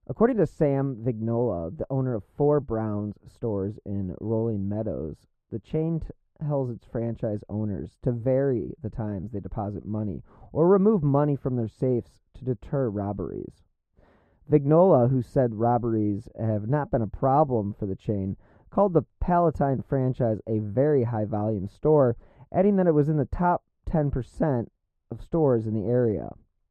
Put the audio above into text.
According to Sam Vignola, the owner of four Browns stores in Rolling Meadows, the chain tells its franchise owners to vary the times they deposit money or remove money from their safes to deter robberies. Vignola, who said robberies have not been a problem for the chain, called the Palatine franchise a very high volume store, adding that it was in the top 10% of stores in the area.